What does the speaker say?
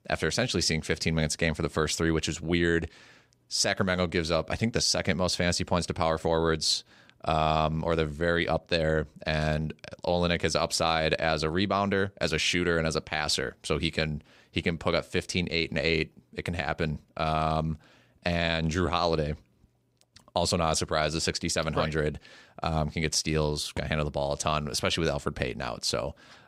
After essentially seeing fifteen minutes a game for the first three, which is weird. Sacramento gives up, I think, the second most fantasy points to power forwards. Um, or they're very up there. And Olinick has upside as a rebounder, as a shooter, and as a passer. So he can, he can put up 15, 8, and 8. It can happen. Um, and Drew Holiday, also not a surprise, is 6,700. Right. Um, can get steals, can handle the ball a ton, especially with Alfred Payton out. So